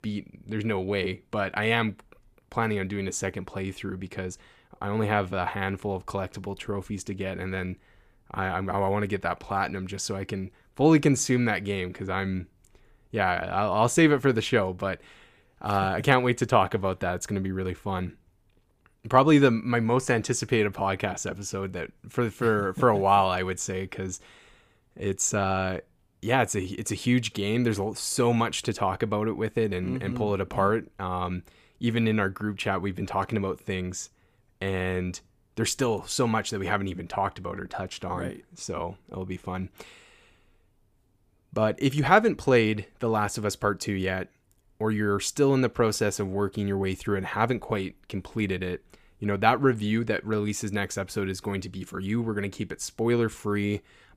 beat. There's no way, but I am planning on doing a second playthrough because i only have a handful of collectible trophies to get and then i i, I want to get that platinum just so i can fully consume that game because i'm yeah I'll, I'll save it for the show but uh, i can't wait to talk about that it's going to be really fun probably the my most anticipated podcast episode that for for, for a while i would say because it's uh yeah it's a it's a huge game there's so much to talk about it with it and, mm-hmm, and pull it apart yeah. um even in our group chat we've been talking about things and there's still so much that we haven't even talked about or touched on right. so it will be fun but if you haven't played the last of us part two yet or you're still in the process of working your way through and haven't quite completed it you know that review that releases next episode is going to be for you we're going to keep it spoiler free